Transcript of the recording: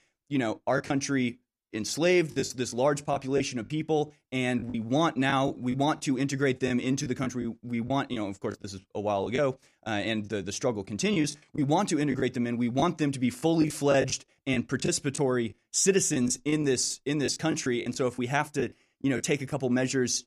you know, our country, Enslaved this this large population of people, and we want now we want to integrate them into the country. We want you know, of course, this is a while ago, uh, and the, the struggle continues. We want to integrate them and in. We want them to be fully fledged and participatory citizens in this in this country. And so, if we have to you know take a couple measures